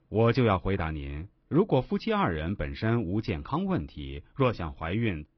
我就要回答您：如果夫妻二人本身无健康问题，若想怀孕